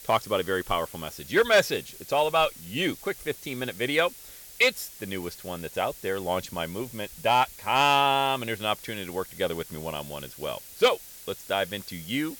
talks about a very powerful message. Your message. It's all about you. Quick 15-minute video. It's the newest one that's out there, launchmymovement.com. And there's an opportunity to work together with me one on one as well. So let's dive into you